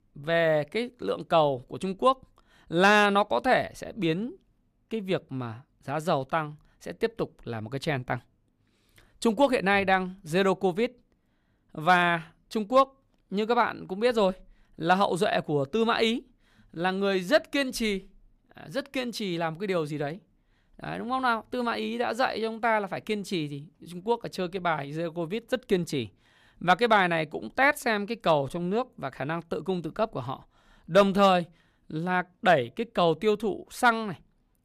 về cái lượng cầu của Trung Quốc là nó có thể sẽ biến cái việc mà giá dầu tăng sẽ tiếp tục là một cái trend tăng Trung Quốc hiện nay đang zero covid và Trung Quốc như các bạn cũng biết rồi là hậu duệ của Tư Mã Ý là người rất kiên trì rất kiên trì làm cái điều gì đấy. đấy đúng không nào? Tư Mã ý đã dạy cho chúng ta là phải kiên trì thì Trung Quốc ở chơi cái bài zero COVID rất kiên trì. Và cái bài này cũng test xem cái cầu trong nước và khả năng tự cung tự cấp của họ. Đồng thời là đẩy cái cầu tiêu thụ xăng này